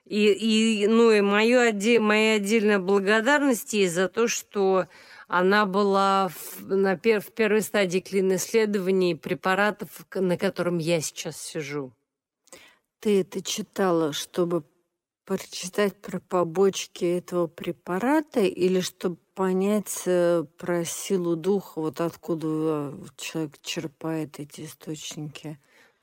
И, и, ну и моё, моя отдельная благодарность и за то, что она была в, на, в первой стадии клин исследований препаратов, на котором я сейчас сижу. Ты это читала, чтобы прочитать про побочки этого препарата, или чтобы понять про силу духа, вот откуда человек черпает эти источники?